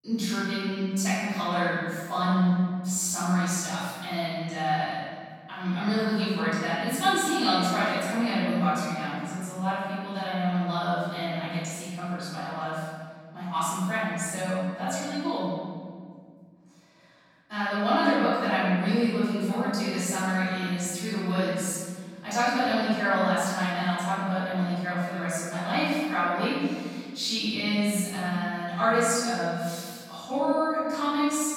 dripping technicolor, fun, summery stuff, and uh, I'm I'm really looking forward to that. And it's fun seeing all these projects coming out of Boombox right now because it's a lot of people that I know and love, and I get to see covers by a lot of my awesome friends. So that's really cool. Uh, the one other book that I'm really looking forward to this summer is Through the Woods i talked about emily carroll last time and i'll talk about emily carroll for the rest of my life probably she is an artist of horror comics